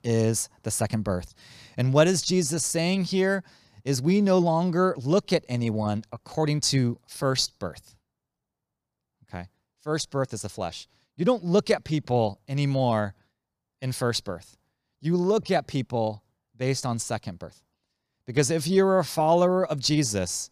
is the second birth. And what is Jesus saying here is we no longer look at anyone according to first birth. Okay? First birth is the flesh. You don't look at people anymore in first birth, you look at people based on second birth. Because if you're a follower of Jesus,